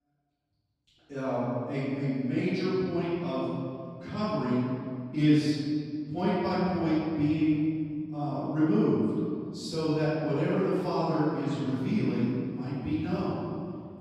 a, a major point of covering is point by point being uh, removed So that whatever the Father is revealing might be known.